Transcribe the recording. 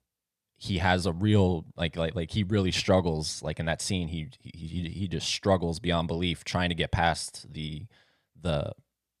he has a real like like, like he really struggles like in that scene he he, he he just struggles beyond belief trying to get past the the